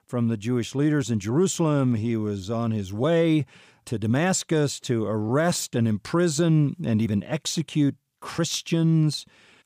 from the Jewish leaders in Jerusalem. He was on his way to Damascus to arrest and imprison and even execute Christians